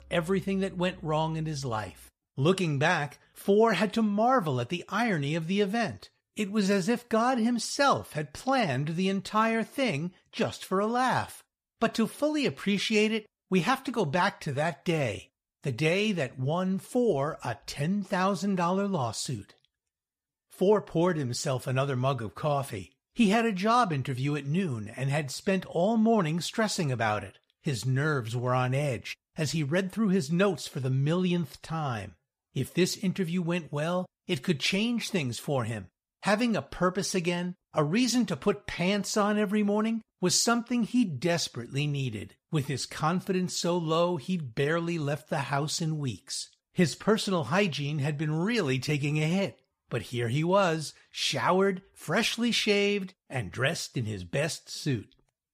everything that went wrong in his life. looking back, four had to marvel at the irony of the event it was as if god himself had planned the entire thing just for a laugh but to fully appreciate it we have to go back to that day the day that won for a 10000 dollar lawsuit for poured himself another mug of coffee he had a job interview at noon and had spent all morning stressing about it his nerves were on edge as he read through his notes for the millionth time if this interview went well it could change things for him Having a purpose again, a reason to put pants on every morning, was something he desperately needed. With his confidence so low, he'd barely left the house in weeks. His personal hygiene had been really taking a hit, but here he was, showered, freshly shaved, and dressed in his best suit.